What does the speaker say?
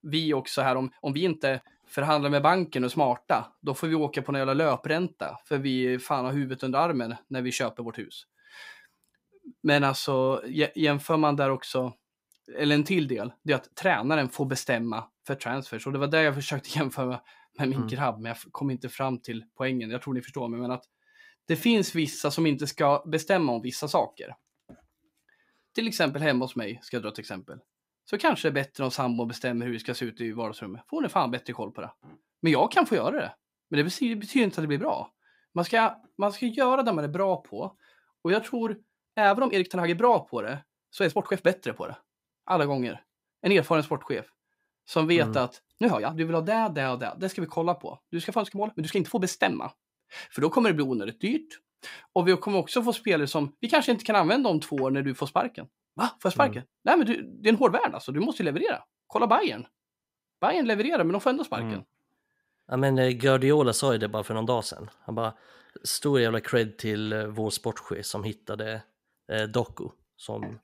vi också här, om, om vi inte förhandla med banken och smarta, då får vi åka på några jävla löpränta. För vi är fan av huvudet under armen när vi köper vårt hus. Men alltså jämför man där också, eller en till del, det är att tränaren får bestämma för transfers. Och det var där jag försökte jämföra med min mm. grabb, men jag kom inte fram till poängen. Jag tror ni förstår mig, men att det finns vissa som inte ska bestämma om vissa saker. Till exempel hemma hos mig, ska jag dra ett exempel. Så kanske det är bättre att sambo bestämmer hur det ska se ut i vardagsrummet. Får ni fan bättre koll på det. Men jag kan få göra det. Men det betyder inte att det blir bra. Man ska, man ska göra det man är bra på. Och jag tror även om Erik Hag är bra på det. Så är sportchef bättre på det. Alla gånger. En erfaren sportchef. Som vet mm. att nu hör jag, du vill ha det, det och det. Det ska vi kolla på. Du ska få önskemål men du ska inte få bestämma. För då kommer det bli onödigt dyrt. Och vi kommer också få spelare som vi kanske inte kan använda om två år när du får sparken. Va? Får sparken? Mm. Nej men du, det är en hård värld alltså, du måste ju leverera. Kolla Bayern Bayern levererar men de får sparken. Mm. Ja men Guardiola sa ju det bara för någon dag sedan. Han bara, stor jävla cred till vår sportchef som hittade eh, Doku. Som